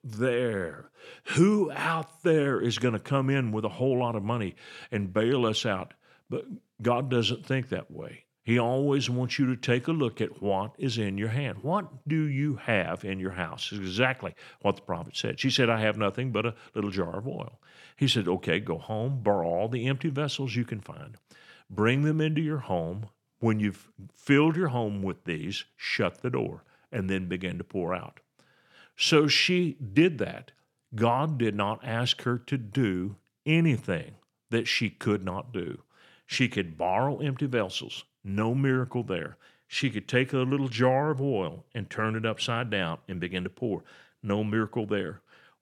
there. Who out there is going to come in with a whole lot of money and bail us out? But God doesn't think that way. He always wants you to take a look at what is in your hand. What do you have in your house? This is exactly what the prophet said. She said, I have nothing but a little jar of oil. He said, OK, go home, borrow all the empty vessels you can find, bring them into your home. When you've filled your home with these, shut the door and then begin to pour out. So she did that. God did not ask her to do anything that she could not do. She could borrow empty vessels, no miracle there. She could take a little jar of oil and turn it upside down and begin to pour, no miracle there.